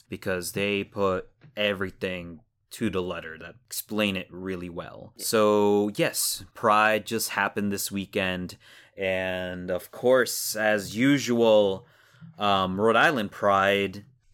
because they put everything to the letter that explain it really well so yes pride just happened this weekend and of course as usual um, rhode island pride